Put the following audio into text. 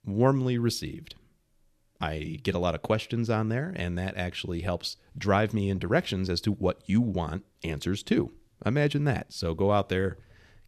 warmly received. I get a lot of questions on there, and that actually helps drive me in directions as to what you want answers to. Imagine that. So go out there